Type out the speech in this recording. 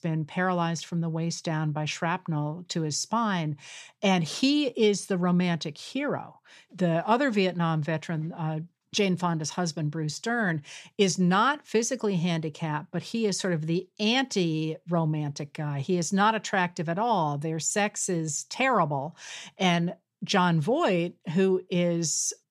been paralyzed from the waist down by shrapnel to his spine. And he is the romantic hero. The other Vietnam veteran, uh, Jane Fonda's husband Bruce Dern is not physically handicapped but he is sort of the anti-romantic guy. He is not attractive at all. Their sex is terrible. And John Voight who is